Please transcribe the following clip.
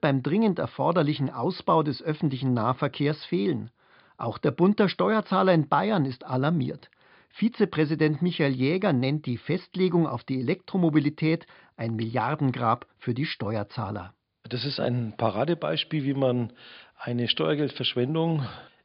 beim dringend erforderlichen Ausbau des öffentlichen Nahverkehrs fehlen. Auch der Bund der Steuerzahler in Bayern ist alarmiert. Vizepräsident Michael Jäger nennt die Festlegung auf die Elektromobilität ein Milliardengrab für die Steuerzahler. Das ist ein Paradebeispiel, wie man eine Steuergeldverschwendung